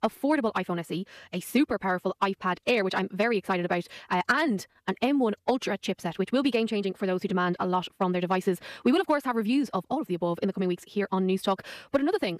affordable iPhone SE, a super powerful iPad Air, which I'm very excited about, uh, and an M1 Ultra chipset, which will be game changing for those who demand a lot from their devices. We will, of course, have reviews of all of the above in the coming weeks here on News Talk. But another thing